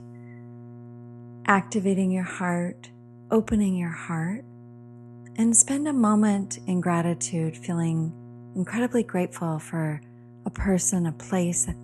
activating your heart, opening your heart, and spend a moment in gratitude, feeling incredibly grateful for a person, a place, a